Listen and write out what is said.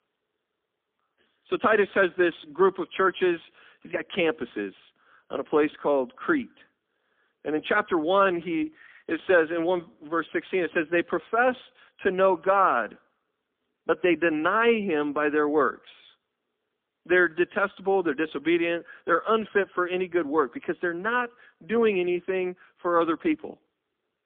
So Titus has this group of churches, he's got campuses on a place called Crete. And in chapter 1, he it says in 1 verse 16 it says they profess to know God, but they deny him by their works. They're detestable, they're disobedient, they're unfit for any good work because they're not doing anything for other people